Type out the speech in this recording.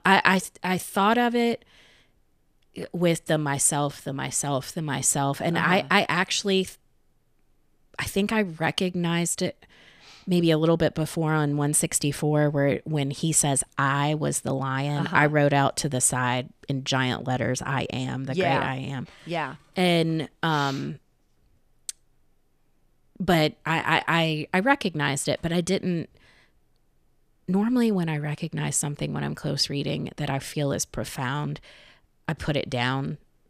I I I thought of it with the myself, the myself, the myself. And uh-huh. I I actually I think I recognized it maybe a little bit before on 164 where when he says I was the lion, uh-huh. I wrote out to the side in giant letters, I am the yeah. great I am. Yeah. And um but I I I recognized it, but I didn't normally when I recognize something when I'm close reading that I feel is profound I put it down